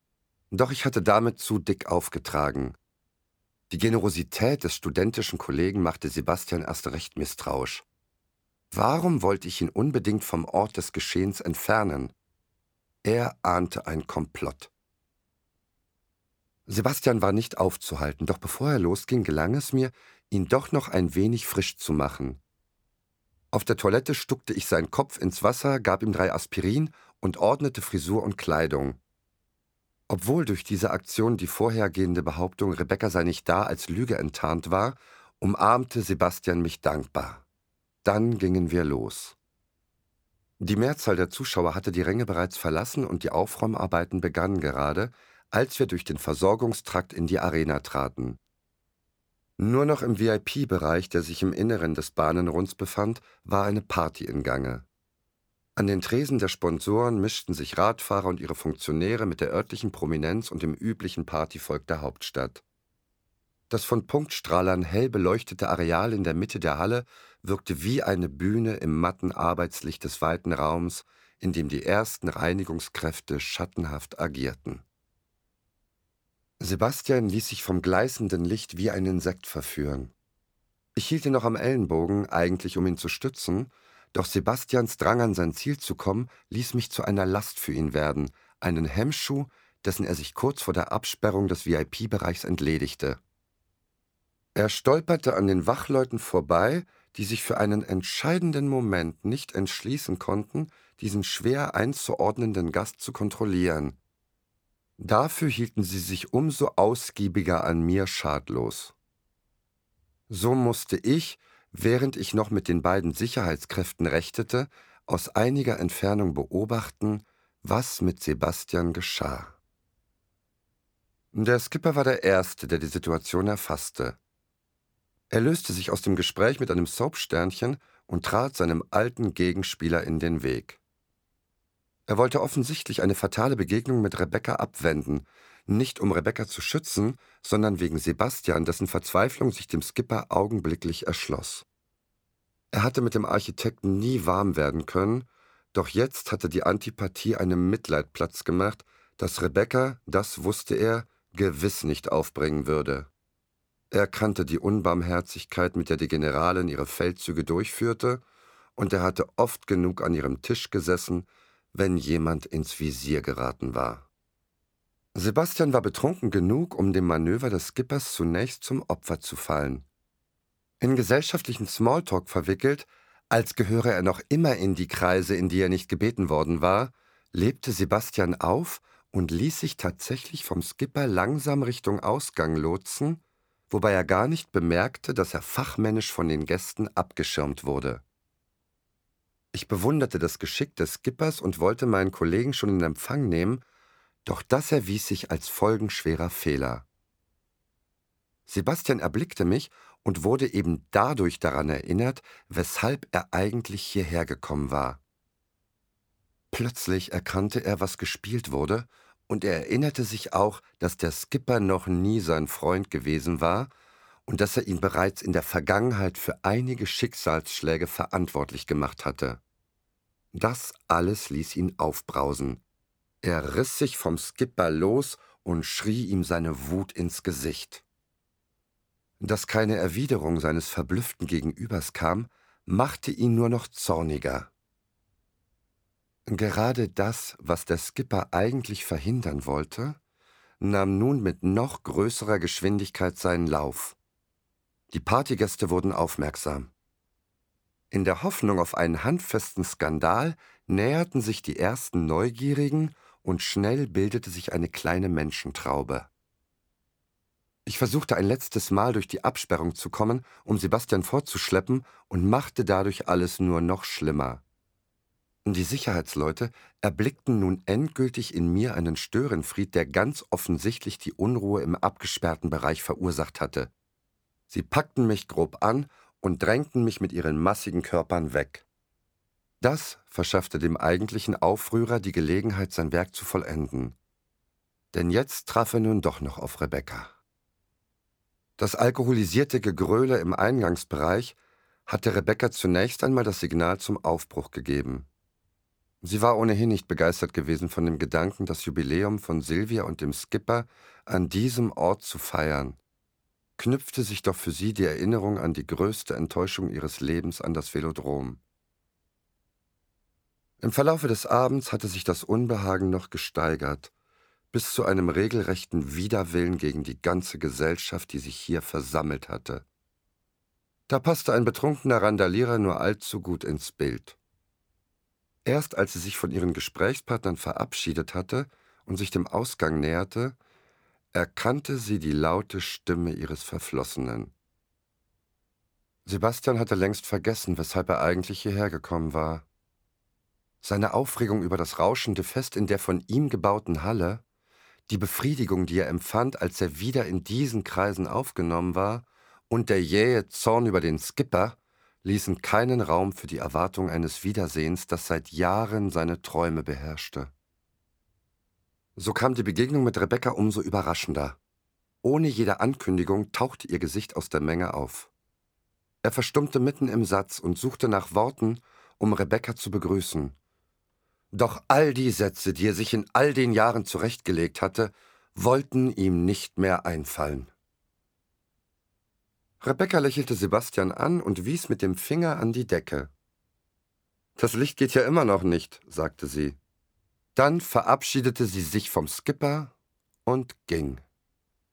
Doch ich hatte damit zu dick aufgetragen. Die Generosität des studentischen Kollegen machte Sebastian erst recht misstrauisch. Warum wollte ich ihn unbedingt vom Ort des Geschehens entfernen? Er ahnte ein Komplott. Sebastian war nicht aufzuhalten, doch bevor er losging, gelang es mir, ihn doch noch ein wenig frisch zu machen. Auf der Toilette stuckte ich seinen Kopf ins Wasser, gab ihm drei Aspirin und ordnete Frisur und Kleidung. Obwohl durch diese Aktion die vorhergehende Behauptung, Rebecca sei nicht da, als Lüge enttarnt war, umarmte Sebastian mich dankbar. Dann gingen wir los. Die Mehrzahl der Zuschauer hatte die Ränge bereits verlassen und die Aufräumarbeiten begannen gerade, als wir durch den Versorgungstrakt in die Arena traten. Nur noch im VIP-Bereich, der sich im Inneren des Bahnenrunds befand, war eine Party in Gange. An den Tresen der Sponsoren mischten sich Radfahrer und ihre Funktionäre mit der örtlichen Prominenz und dem üblichen Partyvolk der Hauptstadt. Das von Punktstrahlern hell beleuchtete Areal in der Mitte der Halle wirkte wie eine Bühne im matten Arbeitslicht des weiten Raums, in dem die ersten Reinigungskräfte schattenhaft agierten. Sebastian ließ sich vom gleißenden Licht wie ein Insekt verführen. Ich hielt ihn noch am Ellenbogen, eigentlich um ihn zu stützen. Doch Sebastians Drang an sein Ziel zu kommen, ließ mich zu einer Last für ihn werden, einen Hemmschuh, dessen er sich kurz vor der Absperrung des VIP-Bereichs entledigte. Er stolperte an den Wachleuten vorbei, die sich für einen entscheidenden Moment nicht entschließen konnten, diesen schwer einzuordnenden Gast zu kontrollieren. Dafür hielten sie sich umso ausgiebiger an mir schadlos. So musste ich, Während ich noch mit den beiden Sicherheitskräften rechtete, aus einiger Entfernung beobachten, was mit Sebastian geschah. Der Skipper war der Erste, der die Situation erfasste. Er löste sich aus dem Gespräch mit einem Soapsternchen und trat seinem alten Gegenspieler in den Weg. Er wollte offensichtlich eine fatale Begegnung mit Rebecca abwenden, nicht um Rebecca zu schützen, sondern wegen Sebastian, dessen Verzweiflung sich dem Skipper augenblicklich erschloss. Er hatte mit dem Architekten nie warm werden können, doch jetzt hatte die Antipathie einem Mitleidplatz gemacht, das Rebecca, das wusste er, gewiss nicht aufbringen würde. Er kannte die Unbarmherzigkeit, mit der die Generalin ihre Feldzüge durchführte, und er hatte oft genug an ihrem Tisch gesessen. Wenn jemand ins Visier geraten war, Sebastian war betrunken genug, um dem Manöver des Skippers zunächst zum Opfer zu fallen. In gesellschaftlichen Smalltalk verwickelt, als gehöre er noch immer in die Kreise, in die er nicht gebeten worden war, lebte Sebastian auf und ließ sich tatsächlich vom Skipper langsam Richtung Ausgang lotsen, wobei er gar nicht bemerkte, dass er fachmännisch von den Gästen abgeschirmt wurde. Ich bewunderte das Geschick des Skippers und wollte meinen Kollegen schon in Empfang nehmen, doch das erwies sich als folgenschwerer Fehler. Sebastian erblickte mich und wurde eben dadurch daran erinnert, weshalb er eigentlich hierher gekommen war. Plötzlich erkannte er, was gespielt wurde, und er erinnerte sich auch, dass der Skipper noch nie sein Freund gewesen war und dass er ihn bereits in der Vergangenheit für einige Schicksalsschläge verantwortlich gemacht hatte. Das alles ließ ihn aufbrausen. Er riss sich vom Skipper los und schrie ihm seine Wut ins Gesicht. Dass keine Erwiderung seines verblüfften Gegenübers kam, machte ihn nur noch zorniger. Gerade das, was der Skipper eigentlich verhindern wollte, nahm nun mit noch größerer Geschwindigkeit seinen Lauf. Die Partygäste wurden aufmerksam. In der Hoffnung auf einen handfesten Skandal näherten sich die ersten Neugierigen und schnell bildete sich eine kleine Menschentraube. Ich versuchte ein letztes Mal durch die Absperrung zu kommen, um Sebastian vorzuschleppen und machte dadurch alles nur noch schlimmer. Die Sicherheitsleute erblickten nun endgültig in mir einen Störenfried, der ganz offensichtlich die Unruhe im abgesperrten Bereich verursacht hatte. Sie packten mich grob an und drängten mich mit ihren massigen Körpern weg. Das verschaffte dem eigentlichen Aufrührer die Gelegenheit, sein Werk zu vollenden. Denn jetzt traf er nun doch noch auf Rebecca. Das alkoholisierte Gegröle im Eingangsbereich hatte Rebecca zunächst einmal das Signal zum Aufbruch gegeben. Sie war ohnehin nicht begeistert gewesen von dem Gedanken, das Jubiläum von Silvia und dem Skipper an diesem Ort zu feiern knüpfte sich doch für sie die Erinnerung an die größte Enttäuschung ihres Lebens an das Velodrom. Im Verlaufe des Abends hatte sich das Unbehagen noch gesteigert, bis zu einem regelrechten Widerwillen gegen die ganze Gesellschaft, die sich hier versammelt hatte. Da passte ein betrunkener Randalierer nur allzu gut ins Bild. Erst als sie sich von ihren Gesprächspartnern verabschiedet hatte und sich dem Ausgang näherte, erkannte sie die laute Stimme ihres Verflossenen. Sebastian hatte längst vergessen, weshalb er eigentlich hierher gekommen war. Seine Aufregung über das rauschende Fest in der von ihm gebauten Halle, die Befriedigung, die er empfand, als er wieder in diesen Kreisen aufgenommen war, und der jähe Zorn über den Skipper ließen keinen Raum für die Erwartung eines Wiedersehens, das seit Jahren seine Träume beherrschte so kam die Begegnung mit Rebecca umso überraschender. Ohne jede Ankündigung tauchte ihr Gesicht aus der Menge auf. Er verstummte mitten im Satz und suchte nach Worten, um Rebecca zu begrüßen. Doch all die Sätze, die er sich in all den Jahren zurechtgelegt hatte, wollten ihm nicht mehr einfallen. Rebecca lächelte Sebastian an und wies mit dem Finger an die Decke. Das Licht geht ja immer noch nicht, sagte sie. Dann verabschiedete sie sich vom Skipper und ging.